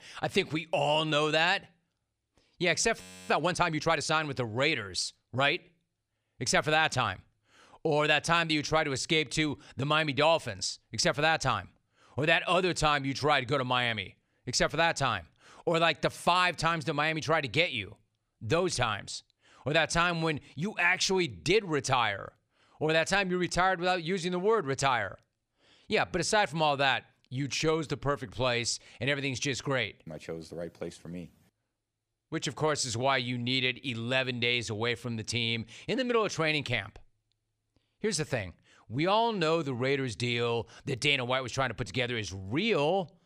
I think we all know that. Yeah, except for that one time you tried to sign with the Raiders, right? Except for that time. Or that time that you tried to escape to the Miami Dolphins, except for that time. Or that other time you tried to go to Miami, except for that time. Or like the five times that Miami tried to get you, those times. Or that time when you actually did retire. Or that time you retired without using the word retire yeah but aside from all that you chose the perfect place and everything's just great i chose the right place for me which of course is why you needed 11 days away from the team in the middle of training camp here's the thing we all know the raiders deal that dana white was trying to put together is real